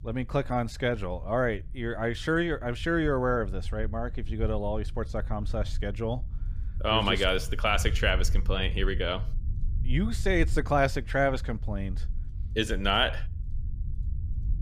Let me click on schedule. All you right, you're, I'm, sure you're, I'm sure you're aware of this, right, Mark? If you go to lollysports.com/schedule, oh my just, god, it's the classic Travis complaint. Here we go. You say it's the classic Travis complaint. Is it not?